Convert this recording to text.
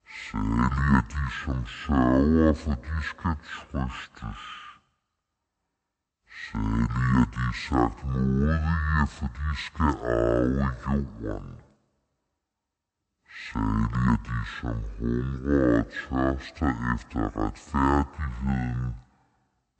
Særlig er de som sørger, for de skal trystes. Særlig er de sagt modige, for de skal arve jorden. Særlig er de som hungrer og tørster efter retfærdigheden,